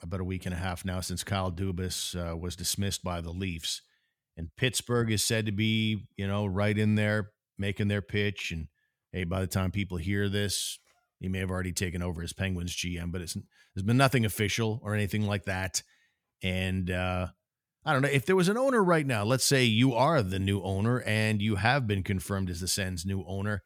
about a week and a half now since Kyle Dubas uh, was dismissed by the Leafs and Pittsburgh is said to be you know right in there making their pitch and hey by the time people hear this, he may have already taken over as Penguins GM but it's there's been nothing official or anything like that. And uh I don't know. If there was an owner right now, let's say you are the new owner and you have been confirmed as the SENS new owner,